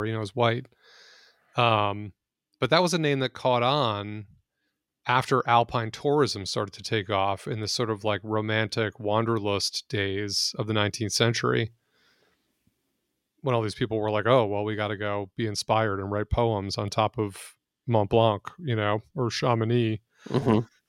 you know, is white. Um, but that was a name that caught on after Alpine tourism started to take off in the sort of like romantic wanderlust days of the nineteenth century. When all these people were like, oh, well, we got to go be inspired and write poems on top of Mont Blanc, you know, or Chamonix. Mm-hmm.